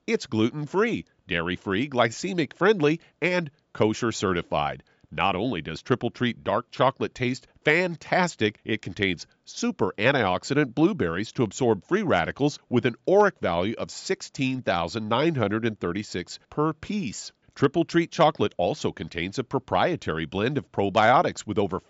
it's gluten free, dairy free, glycemic friendly, and kosher certified. Not only does Triple Treat dark chocolate taste fantastic, it contains super antioxidant blueberries to absorb free radicals with an auric value of 16,936 per piece. Triple Treat chocolate also contains a proprietary blend of probiotics with over